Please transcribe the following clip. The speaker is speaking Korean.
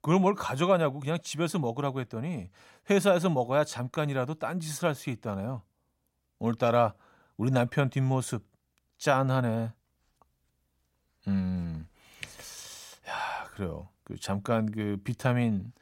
그걸 뭘 가져가냐고 그냥 집에서 먹으라고 했더니 회사에서 먹어야 잠깐이라도 딴짓을 할수 있다네요. 오늘 따라 우리 남편 뒷모습 짠하네. 음. 야, 그래요. 잠깐 그 비타민